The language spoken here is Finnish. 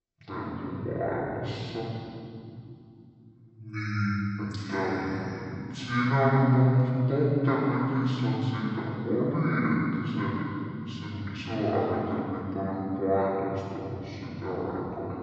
velho maailmassa. Niin. Että siinä oli mun mielestä, siitä oli, että se, sen isoäiti on niin paljon painostanut sitä ja